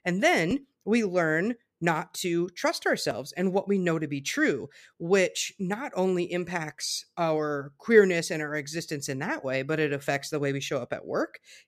And then we learn. Not to trust ourselves and what we know to be true, which not only impacts our queerness and our existence in that way, but it affects the way we show up at work,